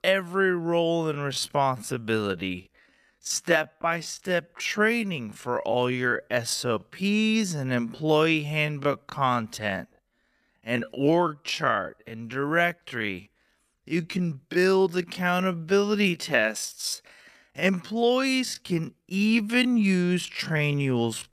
every role and responsibility. Step by step training for all your SOPs and employee handbook content, an org chart and directory. You can build accountability tests. Employees can even use TrainUle's